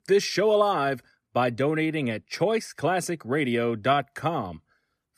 this show alive by donating at ChoiceClassicRadio.com.